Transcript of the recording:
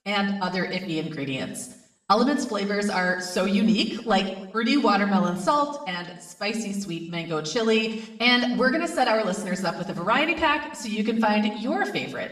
and other iffy ingredients. Element's flavors are so unique, like fruity watermelon salt and spicy sweet mango chili. And we're going to set our listeners up with a variety pack so you can find your